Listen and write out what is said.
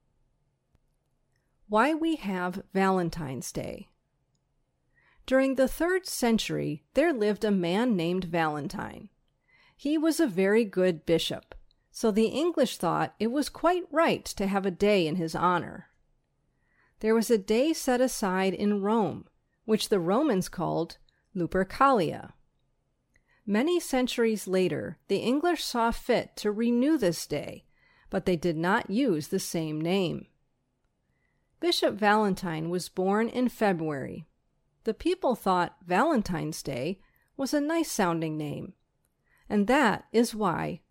Why We Have Valentine's Day During the 3rd century, there lived a man named Valentine. He was a very good bishop, so the English thought it was quite right to have a day in his honor. There was a day set aside in Rome, which the Romans called Lupercalia. Many centuries later, the English saw fit to renew this day, but they did not use the same name. Bishop Valentine was born in February. The people thought Valentine's Day was a nice sounding name. And that is why